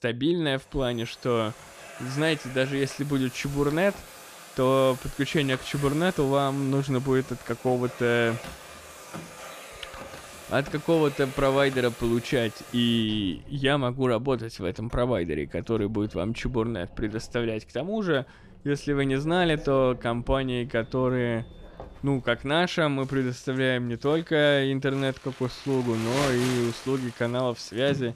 в плане что знаете, даже если будет чебурнет, то подключение к чебурнету вам нужно будет от какого-то... От какого-то провайдера получать, и я могу работать в этом провайдере, который будет вам чебурнет предоставлять. К тому же, если вы не знали, то компании, которые, ну, как наша, мы предоставляем не только интернет как услугу, но и услуги каналов связи,